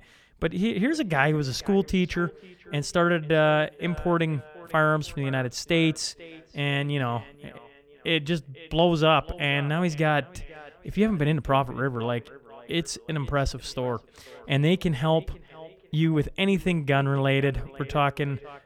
but he, here's a guy who was a school teacher and started uh, importing firearms from the united states and you know it just blows up and now he's got if you haven't been into profit river like it's an impressive store and they can help you with anything gun related we're talking